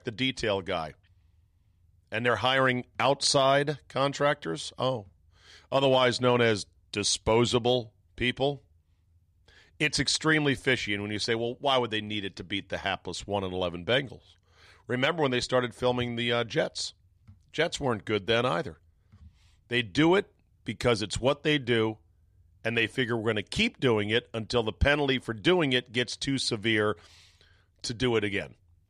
the detail guy. And they're hiring outside contractors. Oh, otherwise known as disposable people. It's extremely fishy. And when you say, well, why would they need it to beat the hapless 1 in 11 Bengals? Remember when they started filming the uh, Jets? Jets weren't good then either. They do it because it's what they do, and they figure we're going to keep doing it until the penalty for doing it gets too severe to do it again.